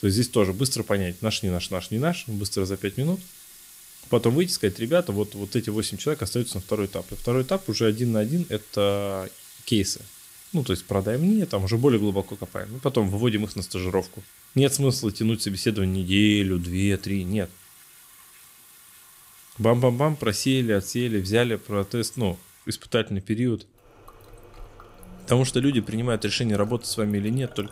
есть здесь тоже быстро понять, наш, не наш, наш, не наш. Быстро за пять минут. Потом выйти и сказать, ребята, вот, вот эти восемь человек остаются на второй этап. И второй этап уже один на один – это кейсы. Ну, то есть продаем мне, там уже более глубоко копаем. И потом выводим их на стажировку. Нет смысла тянуть собеседование неделю, две, три. Нет. Бам-бам-бам, просеяли, отсеяли, взяли протест, ну, испытательный период. Потому что люди принимают решение, работать с вами или нет,